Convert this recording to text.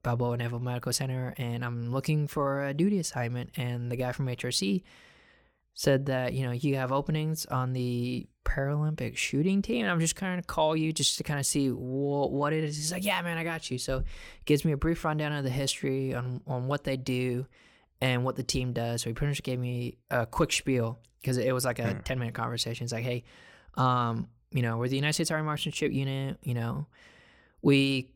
Balboa Naval Medical Center, and I'm looking for a duty assignment. And the guy from HRC said that you know, you have openings on the. Paralympic shooting team. And I'm just kind of call you just to kind of see what, what it is. He's like, yeah, man, I got you. So gives me a brief rundown of the history on on what they do and what the team does. So he pretty much gave me a quick spiel because it was like a yeah. 10 minute conversation. He's like, hey, um, you know, we're the United States Army Martianship Unit. You know, we